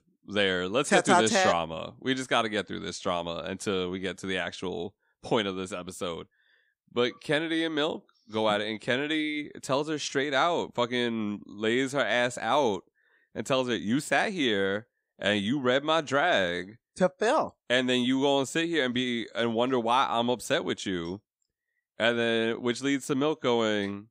their. Let's Ta-ta-ta. get through this drama. We just got to get through this drama until we get to the actual point of this episode. But Kennedy and Milk go at it, and Kennedy tells her straight out, fucking lays her ass out, and tells her, You sat here and you read my drag. To fill. And then you go and sit here and be and wonder why I'm upset with you. And then which leads to Milk going.